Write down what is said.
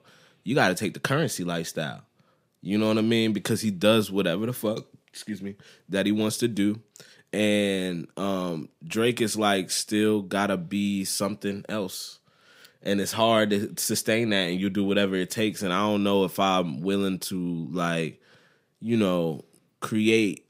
You got to take the currency lifestyle. You know what I mean? Because he does whatever the fuck, excuse me, that he wants to do and um drake is like still gotta be something else and it's hard to sustain that and you do whatever it takes and i don't know if i'm willing to like you know create